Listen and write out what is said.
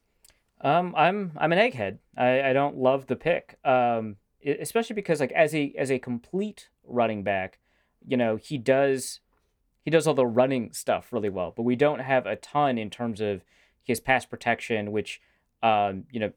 Um, I'm I'm an egghead. I, I don't love the pick, um, especially because like as a as a complete running back, you know he does he does all the running stuff really well. But we don't have a ton in terms of his pass protection, which. Um, you know,